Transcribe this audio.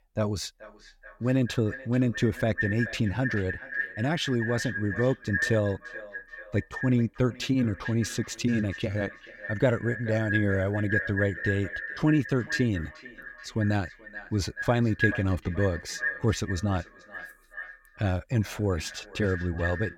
That was went into went into effect in 1800, and actually wasn't revoked until like 2013 or 2016. I can't. I've got it written down here. I want to get the right date. 2013. That's when that was finally taken off the books. Of course, it was not uh, enforced terribly well, but